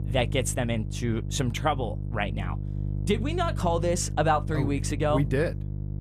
that gets them into some trouble right now. Did we not call this about three oh, weeks ago? We did.